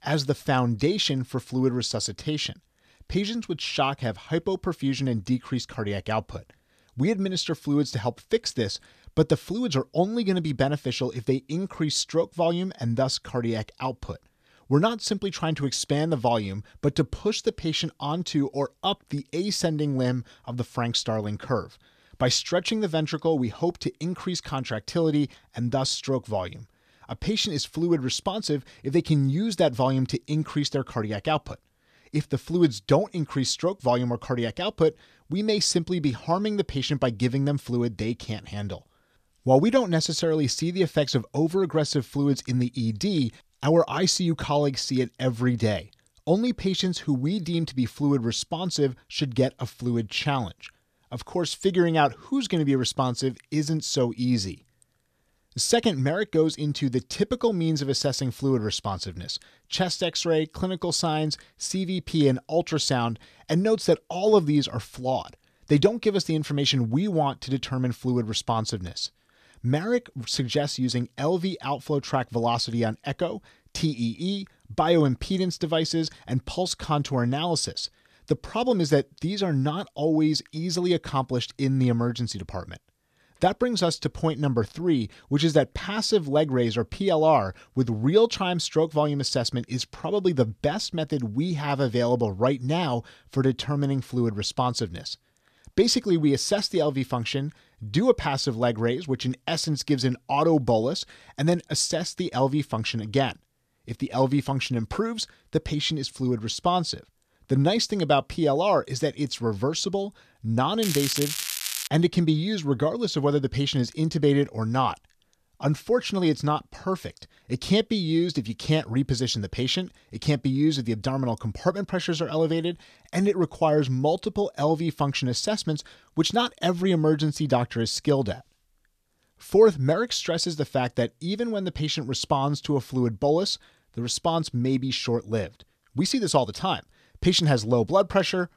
as the foundation for fluid resuscitation. Patients with shock have hypoperfusion and decreased cardiac output. We administer fluids to help fix this, but the fluids are only going to be beneficial if they increase stroke volume and thus cardiac output. We're not simply trying to expand the volume, but to push the patient onto or up the ascending limb of the Frank Starling curve. By stretching the ventricle, we hope to increase contractility and thus stroke volume. A patient is fluid responsive if they can use that volume to increase their cardiac output. If the fluids don't increase stroke volume or cardiac output, we may simply be harming the patient by giving them fluid they can't handle. While we don't necessarily see the effects of over aggressive fluids in the ED, our ICU colleagues see it every day. Only patients who we deem to be fluid responsive should get a fluid challenge. Of course, figuring out who's going to be responsive isn't so easy. Second, Merrick goes into the typical means of assessing fluid responsiveness chest x ray, clinical signs, CVP, and ultrasound and notes that all of these are flawed. They don't give us the information we want to determine fluid responsiveness. Merrick suggests using LV outflow track velocity on echo, TEE, bioimpedance devices, and pulse contour analysis. The problem is that these are not always easily accomplished in the emergency department. That brings us to point number three, which is that passive leg raise or PLR with real time stroke volume assessment is probably the best method we have available right now for determining fluid responsiveness. Basically, we assess the LV function, do a passive leg raise, which in essence gives an auto bolus, and then assess the LV function again. If the LV function improves, the patient is fluid responsive. The nice thing about PLR is that it's reversible, non invasive, and it can be used regardless of whether the patient is intubated or not. Unfortunately, it's not perfect. It can't be used if you can't reposition the patient, it can't be used if the abdominal compartment pressures are elevated, and it requires multiple LV function assessments, which not every emergency doctor is skilled at. Fourth, Merrick stresses the fact that even when the patient responds to a fluid bolus, the response may be short lived. We see this all the time. Patient has low blood pressure,